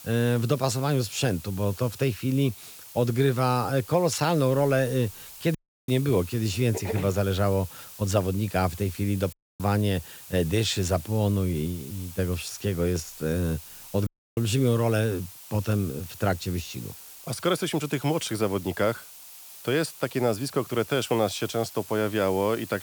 e, w dopasowaniu sprzętu, bo to w tej chwili odgrywa kolosalną rolę. Kiedyś nie było, kiedyś więcej chyba zależało od zawodnika, a w tej chwili dopasowanie e, dyszy, zapłonu i, i tego wszystkiego jest, e, odgrywa olbrzymią rolę e, potem w trakcie wyścigu. A skoro jesteśmy przy tych młodszych zawodnikach, to jest takie nazwisko, które też u nas się często pojawiało, i tak